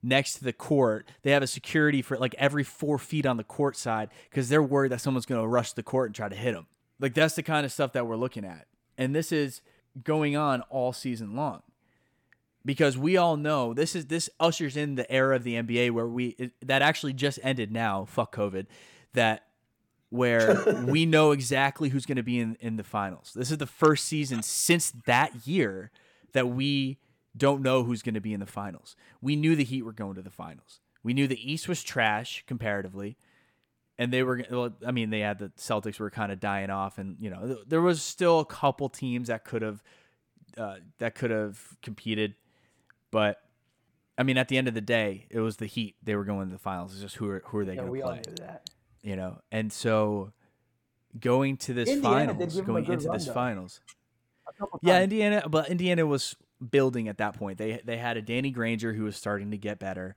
next to the court they have a security for like every four feet on the court side because they're worried that someone's going to rush the court and try to hit them like that's the kind of stuff that we're looking at and this is going on all season long because we all know this is this ushers in the era of the nba where we it, that actually just ended now fuck covid that where we know exactly who's going to be in, in the finals this is the first season since that year that we don't know who's going to be in the finals. We knew the Heat were going to the finals. We knew the East was trash comparatively, and they were. Well, I mean, they had the Celtics were kind of dying off, and you know th- there was still a couple teams that could have uh, that could have competed. But I mean, at the end of the day, it was the Heat. They were going to the finals. It's just who are who are yeah, they going to play? All knew that. You know, and so going to this Indiana finals, did give going them a good into run this up. finals. A yeah, times. Indiana, but Indiana was. Building at that point, they they had a Danny Granger who was starting to get better,